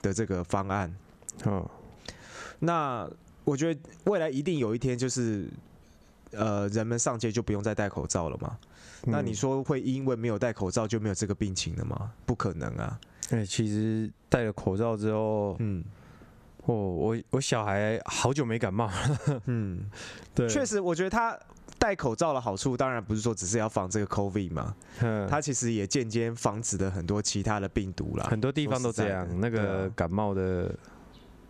的这个方案。哦，那我觉得未来一定有一天就是。呃，人们上街就不用再戴口罩了嘛、嗯？那你说会因为没有戴口罩就没有这个病情了吗？不可能啊！哎、欸，其实戴了口罩之后，嗯，哦，我我小孩好久没感冒了。嗯，对，确实，我觉得他戴口罩的好处，当然不是说只是要防这个 COVID 嘛，嗯，他其实也间接防止了很多其他的病毒了。很多地方都这样，這樣那个感冒的、